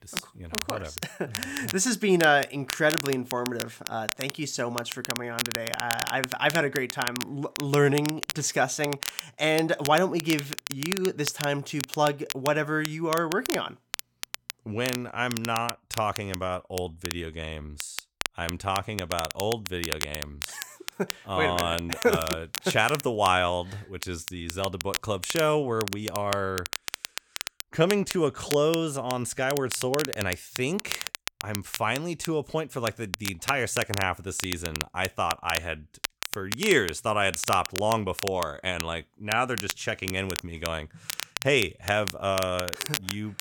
this has been uh, incredibly informative. Uh, thank you so much for coming on today. I, I've I've had a great time l- learning, discussing, and why don't we give you this time to plug whatever you are working on? When I'm not talking about old video games, I'm talking about old video games. Wait on uh, Chat of the Wild, which is the Zelda Book Club show, where we are coming to a close on Skyward Sword, and I think I'm finally to a point for like the, the entire second half of the season. I thought I had for years thought I had stopped long before, and like now they're just checking in with me, going, "Hey, have uh you